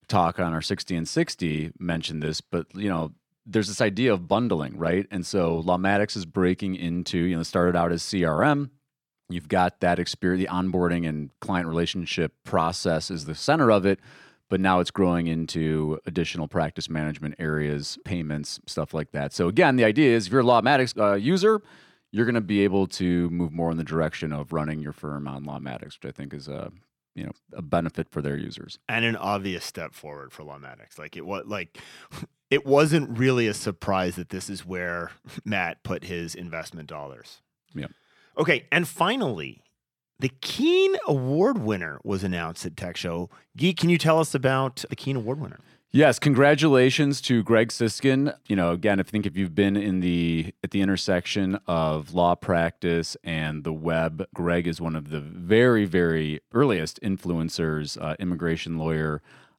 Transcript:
talk on our 60 and 60 mentioned this but you know there's this idea of bundling right and so lawmatics is breaking into you know it started out as CRM you've got that experience the onboarding and client relationship process is the center of it but now it's growing into additional practice management areas payments stuff like that so again the idea is if you're a lawmatics uh, user you're going to be able to move more in the direction of running your firm on lawmatics which I think is a uh, you know, a benefit for their users and an obvious step forward for lawmatics. Like it was, like it wasn't really a surprise that this is where Matt put his investment dollars. Yeah. Okay. And finally, the Keen Award winner was announced at Tech Show. Geek, can you tell us about the Keen Award winner? yes congratulations to greg siskin you know again I think if you've been in the at the intersection of law practice and the web greg is one of the very very earliest influencers uh, immigration lawyer